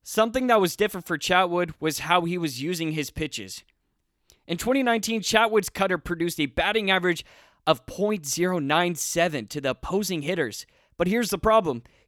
something that was different for chatwood was how he was using his pitches in 2019 chatwood's cutter produced a batting average of 0.097 to the opposing hitters but here's the problem